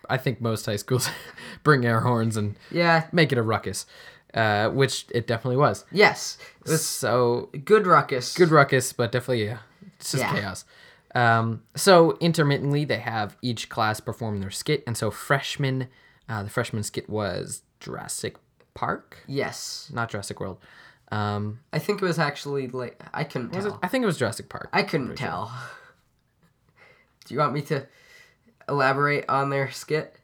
I think most high schools bring air horns and yeah, make it a ruckus, uh, which it definitely was. Yes. so... S- good ruckus. Good ruckus, but definitely, yeah, it's just yeah. chaos. Um, so intermittently, they have each class perform their skit, and so freshman, uh, the freshman skit was Jurassic Park. Yes. Not Jurassic World. Um, I think it was actually like I couldn't was tell. It? I think it was Jurassic Park. I couldn't tell. Sure. Do you want me to elaborate on their skit?